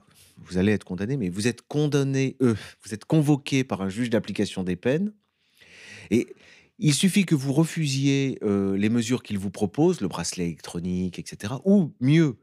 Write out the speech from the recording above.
vous allez être condamné mais vous êtes condamné euh, vous êtes convoqué par un juge d'application des peines et il suffit que vous refusiez euh, les mesures qu'il vous propose le bracelet électronique etc ou mieux